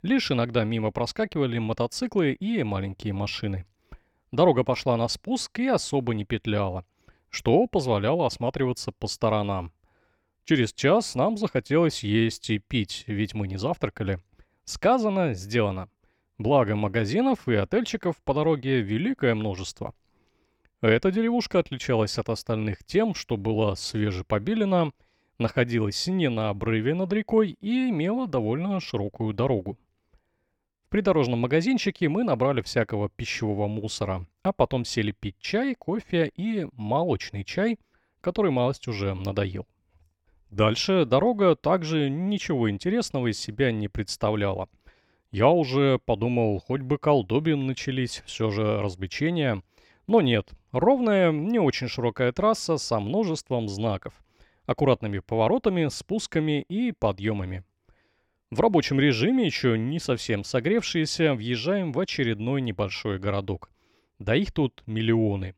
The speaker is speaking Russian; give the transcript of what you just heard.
Лишь иногда мимо проскакивали мотоциклы и маленькие машины. Дорога пошла на спуск и особо не петляла, что позволяло осматриваться по сторонам. Через час нам захотелось есть и пить, ведь мы не завтракали. Сказано, сделано. Благо магазинов и отельчиков по дороге великое множество. Эта деревушка отличалась от остальных тем, что была свежепобелена, Находилась не на обрыве над рекой и имела довольно широкую дорогу. В придорожном магазинчике мы набрали всякого пищевого мусора, а потом сели пить чай, кофе и молочный чай, который малость уже надоел. Дальше дорога также ничего интересного из себя не представляла. Я уже подумал, хоть бы Колдобин начались, все же развлечения. Но нет, ровная, не очень широкая трасса со множеством знаков аккуратными поворотами, спусками и подъемами. В рабочем режиме, еще не совсем согревшиеся, въезжаем в очередной небольшой городок. Да их тут миллионы.